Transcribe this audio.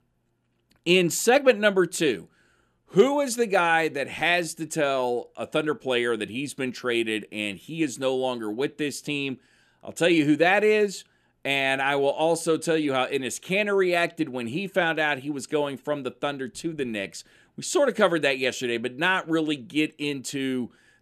In segment number two, who is the guy that has to tell a Thunder player that he's been traded and he is no longer with this team? I'll tell you who that is. And I will also tell you how ines canner reacted when he found out he was going from the Thunder to the Knicks. We sort of covered that yesterday, but not really get into.